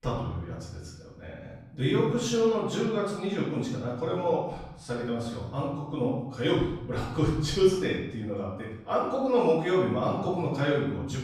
たというやつですよねで翌週の10月29日かなこれも下げてますよ暗黒の火曜日ブラックチューズデーっていうのがあって暗黒の木曜日も暗黒の火曜日も